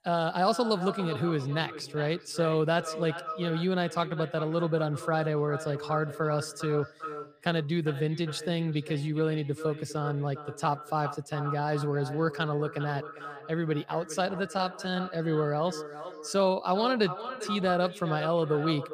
Uh, I also love looking at who is next, right? So that's like, you know, you and I talked about that a little bit on Friday, where it's like hard for us to kind of do the vintage thing because you really need to focus on like the top five to 10 guys, whereas we're kind of looking at everybody outside of the top 10 everywhere else. So I wanted to tee that up for my L of the week